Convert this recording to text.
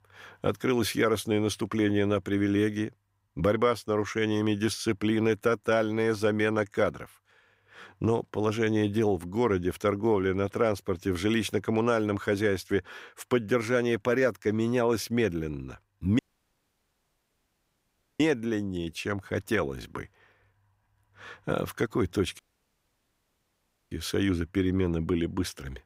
Открылось яростное наступление на привилегии, борьба с нарушениями дисциплины, тотальная замена кадров. Но положение дел в городе, в торговле, на транспорте, в жилищно-коммунальном хозяйстве, в поддержании порядка менялось медленно. Медленнее, чем хотелось бы. А в какой точке союза перемены были быстрыми?